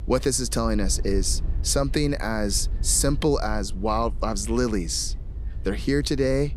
what this is telling us is something as simple as wild lilies. They're here today